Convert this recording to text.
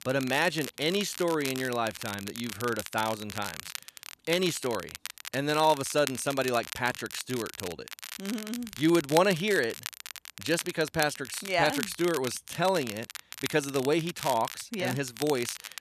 but imagine any story in your lifetime that you've heard a thousand times any story and then all of a sudden somebody like patrick stewart told it mm-hmm. you would want to hear it just because Patrick yeah. Patrick Stewart was telling it because of the way he talks yeah. and his voice